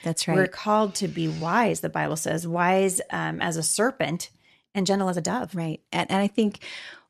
that's right we're called to be wise the bible says wise um, as a serpent and gentle as a dove, right? And, and I think